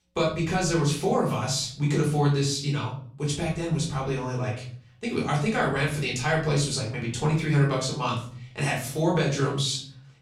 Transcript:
But because there was four of us, we could afford this, you know, which back then was probably only like I think it was, I think our rent for the entire place was like maybe 2300 bucks a month and it had four bedrooms